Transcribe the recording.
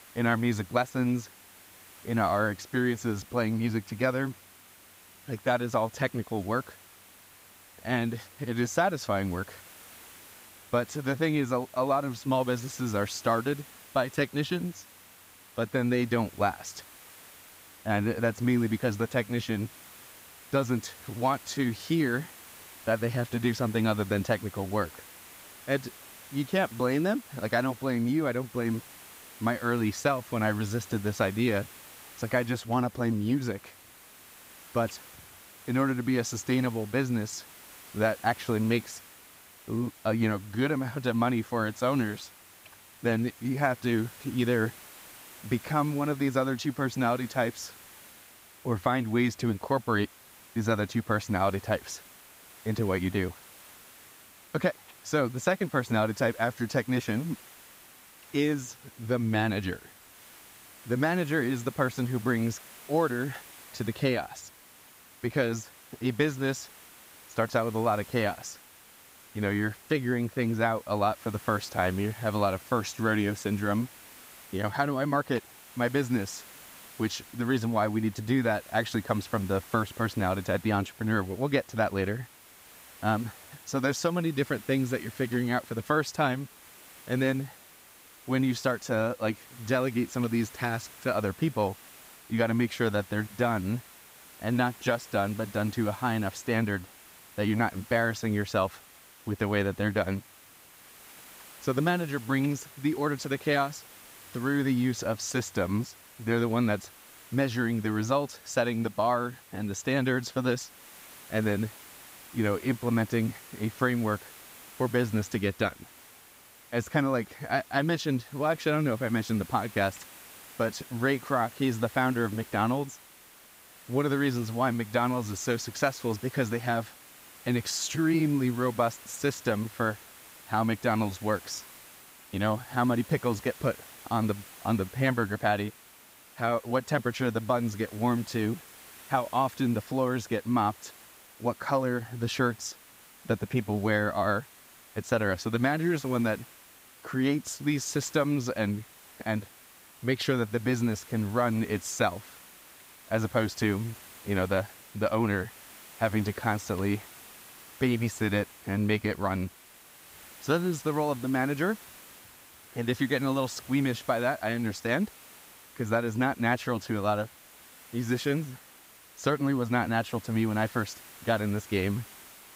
in our music lessons, in our experiences playing music together. Like, that is all technical work and it is satisfying work. But the thing is, a, a lot of small businesses are started by technicians, but then they don't last and that's mainly because the technician doesn't want to hear that they have to do something other than technical work and you can't blame them like i don't blame you i don't blame my early self when i resisted this idea it's like i just want to play music but in order to be a sustainable business that actually makes a you know good amount of money for its owners then you have to either Become one of these other two personality types or find ways to incorporate these other two personality types into what you do. Okay, so the second personality type after technician is the manager. The manager is the person who brings order to the chaos because a business starts out with a lot of chaos. You know, you're figuring things out a lot for the first time, you have a lot of first rodeo syndrome. You know how do I market my business? Which the reason why we need to do that actually comes from the first personality type, the entrepreneur. But we'll get to that later. Um, so there's so many different things that you're figuring out for the first time, and then when you start to like delegate some of these tasks to other people, you got to make sure that they're done, and not just done, but done to a high enough standard that you're not embarrassing yourself with the way that they're done. So the manager brings the order to the chaos. Through the use of systems. They're the one that's measuring the results, setting the bar and the standards for this, and then, you know, implementing a framework for business to get done. It's kind of like I, I mentioned, well, actually, I don't know if I mentioned the podcast, but Ray Kroc, he's the founder of McDonald's. One of the reasons why McDonald's is so successful is because they have an extremely robust system for how McDonald's works, you know, how many pickles get put on the on the hamburger patty, how what temperature the buns get warmed to, how often the floors get mopped, what color the shirts that the people wear are, etc. So the manager is the one that creates these systems and and makes sure that the business can run itself, as opposed to you know the, the owner having to constantly babysit it and make it run. So that is the role of the manager. And if you're getting a little squeamish by that, I understand because that is not natural to a lot of musicians. Certainly was not natural to me when I first got in this game.